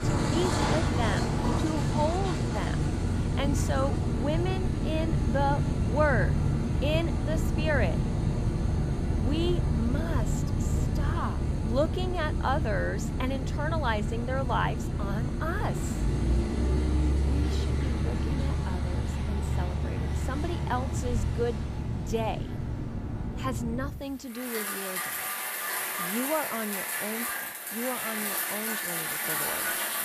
to weep with them, to hold them. And so, women in the Word, in the Spirit, we must stop looking at others and internalizing their lives on us. We should be looking at others and celebrating. Somebody else's good day has nothing to do with your day. You are on your own path, you are on your own journey with the Lord.